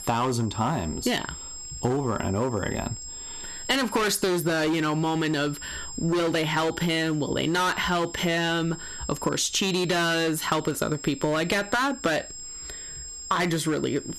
thousand times. Yeah. Over and over again. And of course, there's the, you know, moment of will they help him? Will they not help him? Of course, Cheaty does help with other people. I get that. But I just really